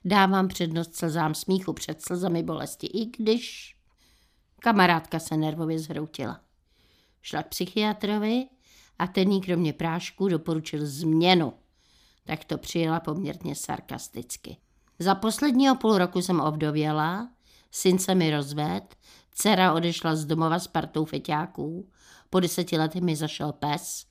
dávám přednost slzám smíchu před slzami bolesti, i když kamarádka se nervově zhroutila. Šla k psychiatrovi a ten jí kromě prášku doporučil změnu. Tak to přijela poměrně sarkasticky. Za posledního půl roku jsem ovdověla, syn se mi rozved, dcera odešla z domova s partou feťáků, po deseti lety mi zašel pes,